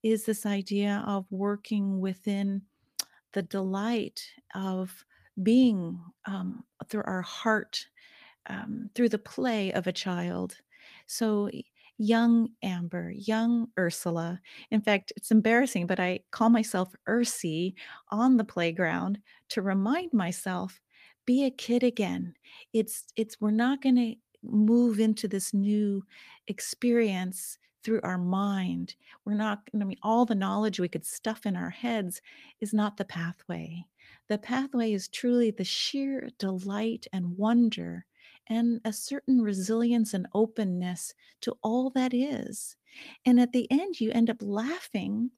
is this idea of working within the delight of being um, through our heart, um, through the play of a child. So young amber young ursula in fact it's embarrassing but i call myself ursie on the playground to remind myself be a kid again it's, it's we're not going to move into this new experience through our mind we're not i mean all the knowledge we could stuff in our heads is not the pathway the pathway is truly the sheer delight and wonder and a certain resilience and openness to all that is. And at the end, you end up laughing